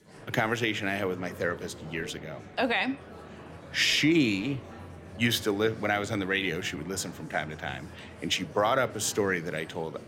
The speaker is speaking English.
a conversation I had with my therapist years ago. Okay. She used to live, when I was on the radio, she would listen from time to time. And she brought up a story that I told